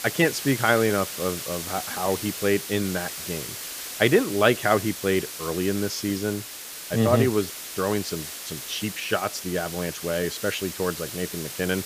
I can't speak highly enough of, of how he played in that game. I didn't like how he played early in this season. I mm-hmm. thought he was throwing some some cheap shots the Avalanche way, especially towards like Nathan McKinnon. It